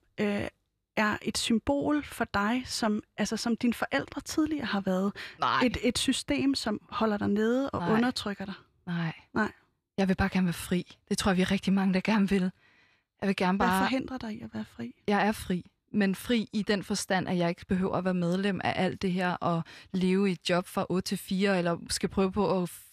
øh, er et symbol for dig, som, altså, som dine forældre tidligere har været. Nej. Et, et system, som holder dig nede og Nej. undertrykker dig. Nej. Nej. Jeg vil bare gerne være fri. Det tror jeg, vi er rigtig mange, der gerne vil. Jeg vil gerne bare... Hvad forhindrer dig i at være fri. Jeg er fri men fri i den forstand, at jeg ikke behøver at være medlem af alt det her, og leve i et job fra 8 til 4, eller skal prøve på at